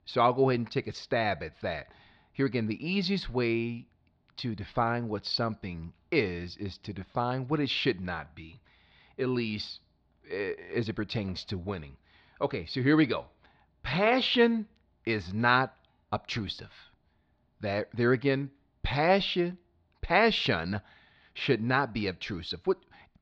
So, I'll go ahead and take a stab at that. Here again, the easiest way to define what something is is to define what it should not be, at least as it pertains to winning. Okay, so here we go passion is not obtrusive that, there again passion passion should not be obtrusive what